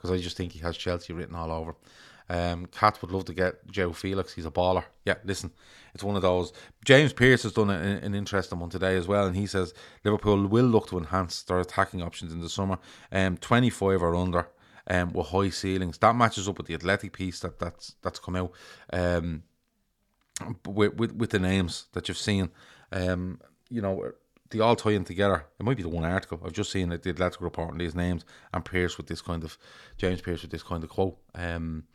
I just think he has Chelsea written all over. Um, Kat would love to get Joe Felix. He's a baller. Yeah, listen, it's one of those. James Pierce has done a, an interesting one today as well. And he says Liverpool will look to enhance their attacking options in the summer. Um, 25 or under um, with high ceilings. That matches up with the athletic piece that, that's, that's come out Um, with, with with the names that you've seen. um. You know, they all tie in together. It might be the one article. I've just seen that did let's report on these names and Pierce with this kind of James Pierce with this kind of quote. Um